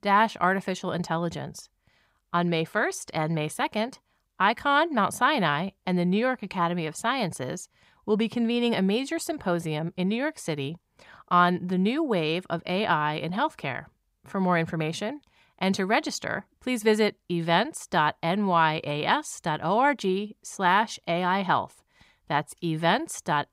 Artificial Intelligence. On May 1st and May 2nd, ICON Mount Sinai and the New York Academy of Sciences will be convening a major symposium in New York City on the new wave of AI in healthcare. For more information and to register, please visit events.nyas.org/aihealth. That's